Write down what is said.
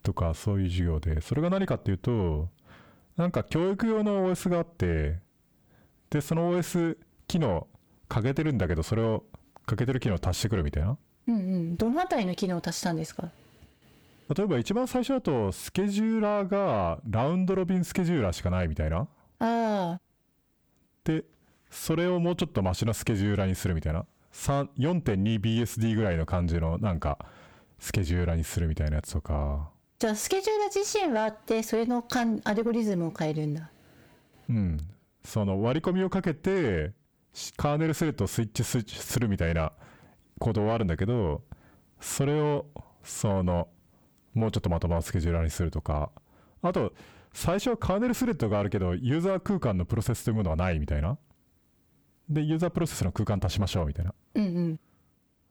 かそういう授業でそれが何かっていうとなんか教育用の OS があってでその OS 機能欠けてるんだけどそれを欠けてる機能を足してくるみたいなうんうんどのあたりの機能を足したんですか例えば一番最初だとスケジューラーがラウンドロビンスケジューラーしかないみたいなああでそれをもうちょっとマシなスケジューラーにするみたいな点2 b s d ぐらいの感じのなんかスケジューラーにするみたいなやつとかじゃあスケジューラー自身はあってそれのアルゴリズムを変えるんだうんその割り込みをかけてカーネルスレッドをスイッチ,イッチするみたいな行動はあるんだけどそれをそのもうちょっとまとまるスケジューラーにするとかあと最初はカーネルスレッドがあるけどユーザー空間のプロセスというものはないみたいなでユーザープロセスの空間足しましょうみたいなうんうん